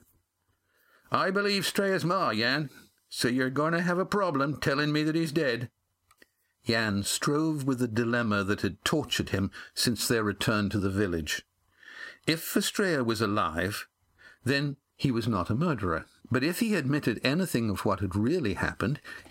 I believe Strayer's ma, Yan, so you're going to have a problem telling me that he's dead. Yan strove with the dilemma that had tortured him since their return to the village. If Astrayer was alive then he was not a murderer but if he admitted anything of what had really happened